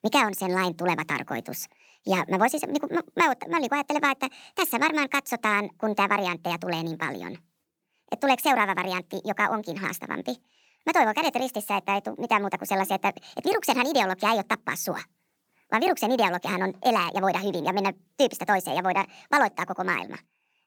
mikä on sen lain tuleva tarkoitus? Ja mä voisin, niin kuin, mä, mä, mä niin kuin ajattelen vaan, että tässä varmaan katsotaan, kun tämä variantteja tulee niin paljon. Että tuleeko seuraava variantti, joka onkin haastavampi. Mä toivon kädet ristissä, että ei tule mitään muuta kuin sellaisia. Että, että viruksenhan ideologia ei ole tappaa sua, vaan viruksen ideologiahan on elää ja voida hyvin ja mennä – tyypistä toiseen ja voidaan valoittaa koko maailma.